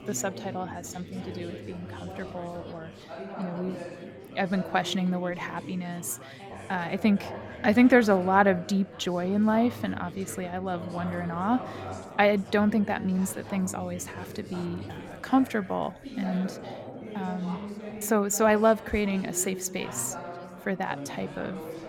the subtitle has something to do with being comfortable or you know we i've been questioning the word happiness uh, i think I think there's a lot of deep joy in life, and obviously, I love wonder and awe. I don't think that means that things always have to be uh, comfortable, and um, so so I love creating a safe space for that type of